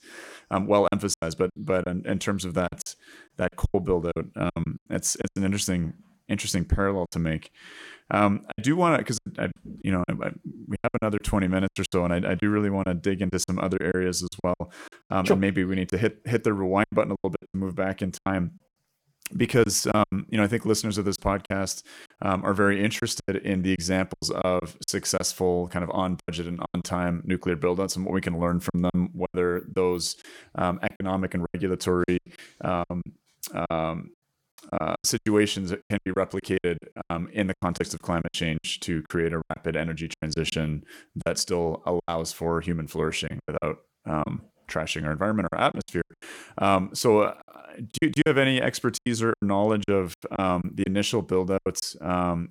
um, well emphasized, but, but in, in terms of that, that coal build out um, it's, it's an interesting, interesting parallel to make. Um, I do want to, cause I, I, you know, I, I, we have another 20 minutes or so and I, I do really want to dig into some other areas as well. Um, sure. And maybe we need to hit, hit the rewind button a little bit to move back in time. Because um, you know, I think listeners of this podcast um, are very interested in the examples of successful kind of on-budget and on-time nuclear buildouts, and what we can learn from them. Whether those um, economic and regulatory um, um, uh, situations that can be replicated um, in the context of climate change to create a rapid energy transition that still allows for human flourishing without um, trashing our environment or atmosphere. Um, so. Uh, do, do you have any expertise or, or knowledge of um, the initial buildouts? Um,